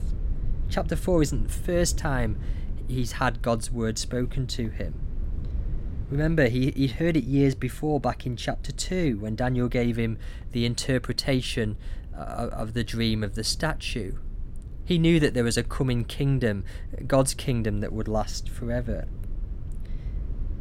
Chapter 4 isn't the first time he's had God's word spoken to him. Remember, he'd he heard it years before, back in chapter 2, when Daniel gave him the interpretation uh, of the dream of the statue. He knew that there was a coming kingdom, God's kingdom, that would last forever.